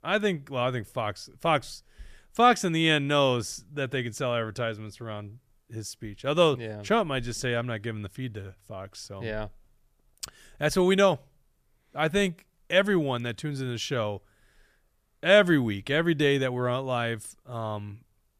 I think. Well, I think Fox, Fox, Fox, in the end, knows that they can sell advertisements around. His speech. Although yeah. Trump might just say, I'm not giving the feed to Fox. So, yeah, that's what we know. I think everyone that tunes in the show every week, every day that we're on live, um,